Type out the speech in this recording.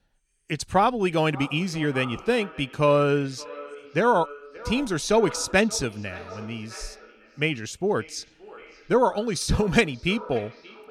It's probably going to be easier than you think because there are teams are so expensive now in these major sports, there are only so many people,